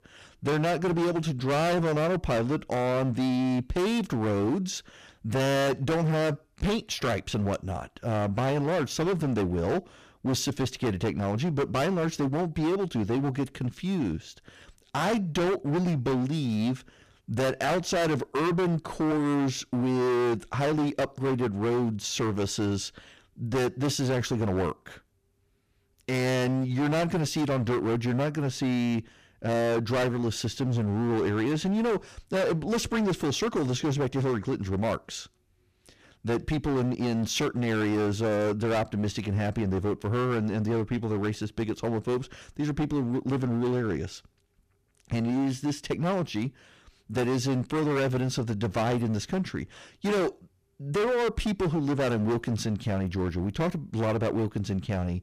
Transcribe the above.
They're not going to be able to drive on autopilot on the paved roads that don't have paint stripes and whatnot uh, by and large some of them they will with sophisticated technology but by and large they won't be able to they will get confused i don't really believe that outside of urban cores with highly upgraded road services that this is actually going to work and you're not going to see it on dirt roads you're not going to see uh, driverless systems in rural areas and you know uh, let's bring this full circle this goes back to hillary clinton's remarks that people in, in certain areas, uh, they're optimistic and happy and they vote for her and, and the other people are racist bigots, homophobes. these are people who r- live in rural areas. and it is this technology that is in further evidence of the divide in this country. you know, there are people who live out in wilkinson county, georgia. we talked a lot about wilkinson county